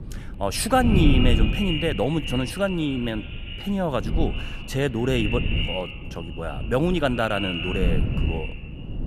어 슈가 님의 좀 팬인데 너무 저는 슈가 님은 팬이어가지고 제 노래 이번 어 저기 뭐야 명훈이 간다라는 노래 그거